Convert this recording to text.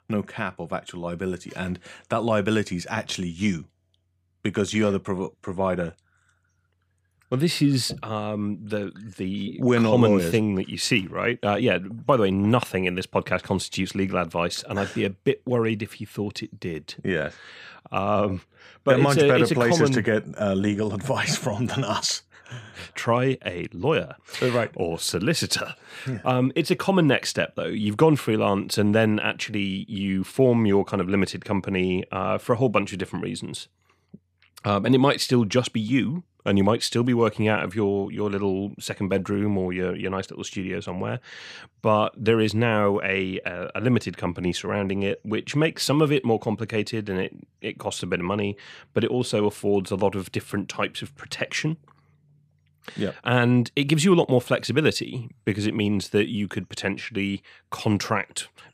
no cap of actual liability, and that liability is actually you, because you are the prov- provider. Well, this is um, the the We're common thing that you see, right? Uh, yeah. By the way, nothing in this podcast constitutes legal advice, and I'd be a bit worried if you thought it did. Yeah. Um, but yeah, much it's better a, places common... to get uh, legal advice from than us. Try a lawyer oh, right. or solicitor. Yeah. Um, it's a common next step, though. You've gone freelance and then actually you form your kind of limited company uh, for a whole bunch of different reasons. Um, and it might still just be you, and you might still be working out of your, your little second bedroom or your, your nice little studio somewhere. But there is now a, a, a limited company surrounding it, which makes some of it more complicated and it, it costs a bit of money, but it also affords a lot of different types of protection. Yeah. And it gives you a lot more flexibility because it means that you could potentially contract